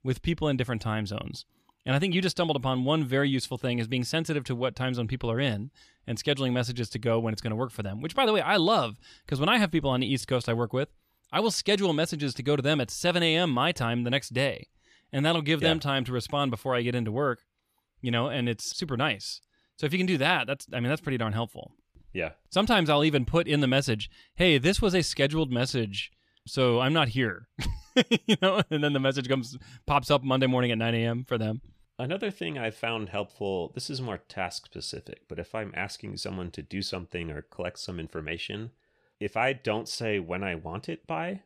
with people in different time zones? and i think you just stumbled upon one very useful thing is being sensitive to what time zone people are in and scheduling messages to go when it's going to work for them, which by the way, i love. because when i have people on the east coast i work with, i will schedule messages to go to them at 7 a.m., my time, the next day. and that'll give yeah. them time to respond before i get into work. you know, and it's super nice. so if you can do that, that's, i mean, that's pretty darn helpful. yeah. sometimes i'll even put in the message, hey, this was a scheduled message. so i'm not here. you know. and then the message comes, pops up monday morning at 9 a.m. for them another thing i've found helpful this is more task specific but if i'm asking someone to do something or collect some information if i don't say when i want it by